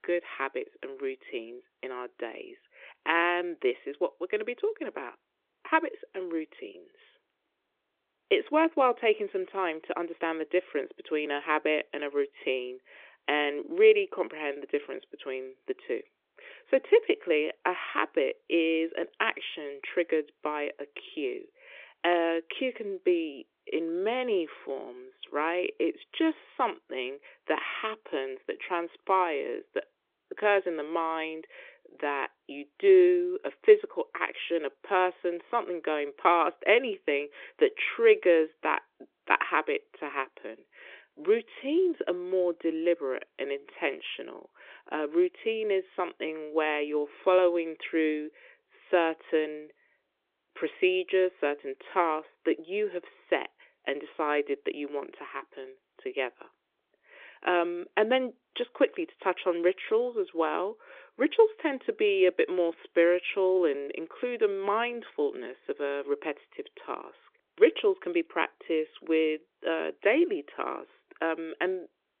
good habits and routines in our days. And this is what we're going to be talking about habits and routines. It's worthwhile taking some time to understand the difference between a habit and a routine and really comprehend the difference between the two so typically a habit is an action triggered by a cue a cue can be in many forms right it's just something that happens that transpires that occurs in the mind that you do a physical action a person something going past anything that triggers that that habit to happen Routines are more deliberate and intentional. Uh, routine is something where you're following through certain procedures, certain tasks that you have set and decided that you want to happen together. Um, and then, just quickly to touch on rituals as well, rituals tend to be a bit more spiritual and include a mindfulness of a repetitive task. Rituals can be practiced with uh, daily tasks um, and